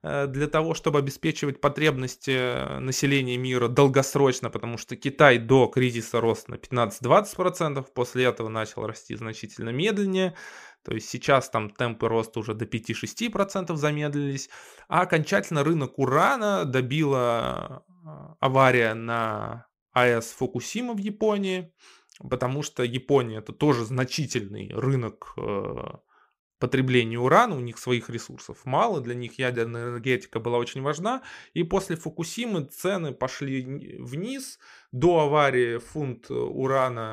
для того, чтобы обеспечивать потребности населения мира долгосрочно, потому что Китай до кризиса рос на 15-20%, после этого начал расти значительно медленнее, то есть сейчас там темпы роста уже до 5-6% замедлились, а окончательно рынок урана добила авария на АЭС Фукусима в Японии, потому что Япония это тоже значительный рынок, Урана, у них своих ресурсов мало, для них ядерная энергетика была очень важна. И после Фукусимы цены пошли вниз. До аварии фунт урана